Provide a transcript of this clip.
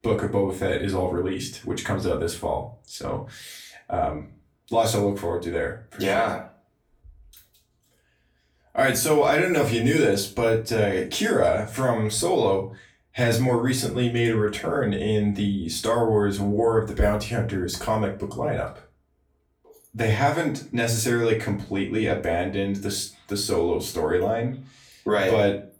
Book of boba fett is all released which comes out this fall so um lots to look forward to there for yeah sure. all right so i don't know if you knew this but uh kira from solo has more recently made a return in the star wars war of the bounty hunters comic book lineup they haven't necessarily completely abandoned this the solo storyline right but